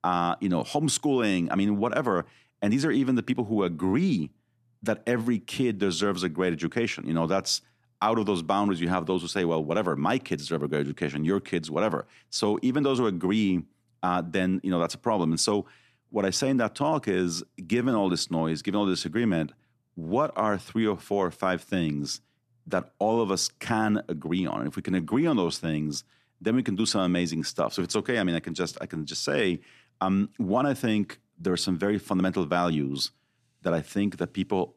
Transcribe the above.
uh, you know, homeschooling. I mean, whatever. And these are even the people who agree that every kid deserves a great education. You know, that's out of those boundaries. You have those who say, "Well, whatever, my kids deserve a great education, your kids, whatever." So even those who agree, uh, then you know that's a problem. And so, what I say in that talk is, given all this noise, given all this agreement, what are three or four or five things that all of us can agree on? And if we can agree on those things, then we can do some amazing stuff. So if it's okay. I mean, I can just I can just say, um, one I think there are some very fundamental values that i think that people